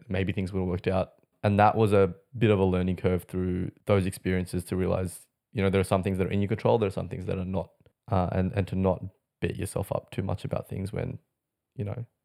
maybe things would have worked out. And that was a bit of a learning curve through those experiences to realize, you know, there are some things that are in your control, there are some things that are not, uh, and and to not beat yourself up too much about things when, you know,